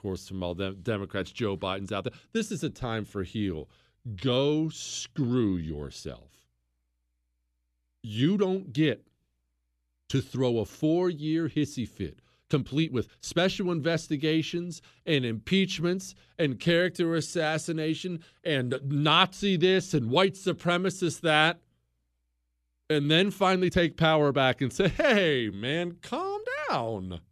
from all the Democrats, Joe Biden's out there. This is a time for heal. Go screw yourself. You don't get to throw a four year hissy fit, complete with special investigations and impeachments and character assassination and Nazi this and white supremacist that. And then finally take power back and say, hey man, calm down.